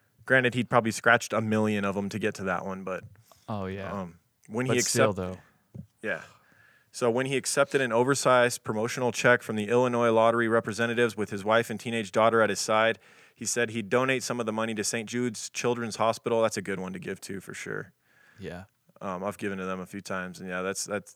Granted, he'd probably scratched a million of them to get to that one, but oh yeah. Um, when but he accepted though, yeah. So when he accepted an oversized promotional check from the Illinois Lottery representatives with his wife and teenage daughter at his side, he said he'd donate some of the money to St. Jude's Children's Hospital. That's a good one to give to for sure. Yeah, um, I've given to them a few times, and yeah, that's that's,